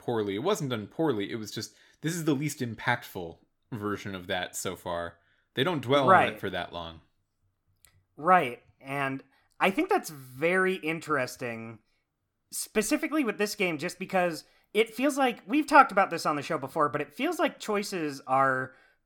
poorly. It wasn't done poorly. It was just this is the least impactful version of that so far. They don't dwell right. on it for that long. Right. And I think that's very interesting, specifically with this game, just because it feels like we've talked about this on the show before, but it feels like choices are